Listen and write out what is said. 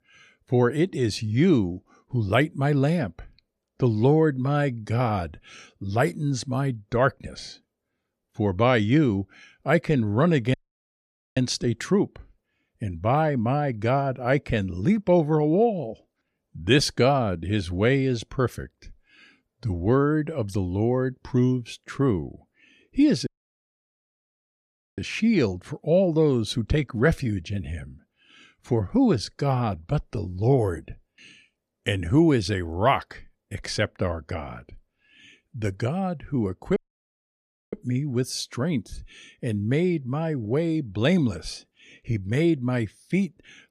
for it is you who light my lamp. The Lord my God lightens my darkness. For by you I can run against a troop and by my god i can leap over a wall this god his way is perfect the word of the lord proves true he is a shield for all those who take refuge in him for who is god but the lord and who is a rock except our god the god who equipped me with strength and made my way blameless he made my feet